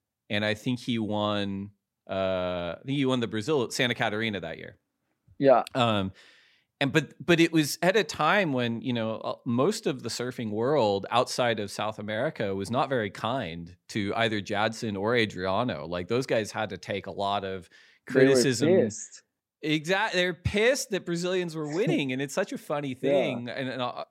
and I think he won, uh, I think he won the Brazil Santa Catarina that year, yeah. Um, and but, but it was at a time when you know most of the surfing world outside of South America was not very kind to either Jadson or Adriano like those guys had to take a lot of they criticism were Exactly, they're pissed that Brazilians were winning, and it's such a funny thing. Yeah. And, and